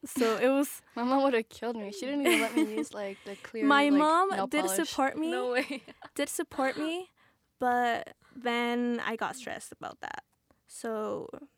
so it was. my mom would have killed me. She didn't even let me use like the clear. My like, mom nail did polish. support me. No way. did support me, but. Then I got stressed about that. So,